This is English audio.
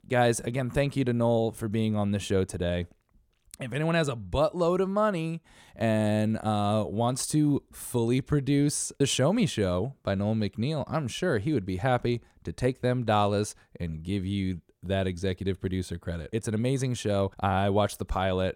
Guys, again, thank you to Noel for being on the show today. If anyone has a buttload of money and uh, wants to fully produce The Show Me Show by Noel McNeil, I'm sure he would be happy to take them dollars and give you that executive producer credit. It's an amazing show. I watched the pilot,